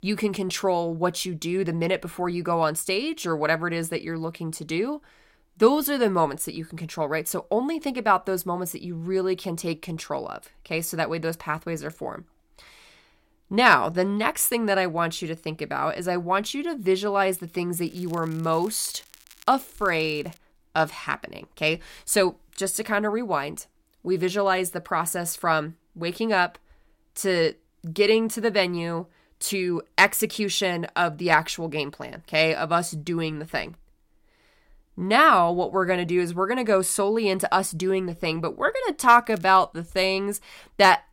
You can control what you do the minute before you go on stage or whatever it is that you're looking to do. Those are the moments that you can control, right? So only think about those moments that you really can take control of, okay? So that way those pathways are formed. Now, the next thing that I want you to think about is I want you to visualize the things that you are most afraid of happening, okay? So just to kind of rewind, we visualize the process from waking up to getting to the venue to execution of the actual game plan, okay? Of us doing the thing. Now what we're going to do is we're going to go solely into us doing the thing, but we're going to talk about the things that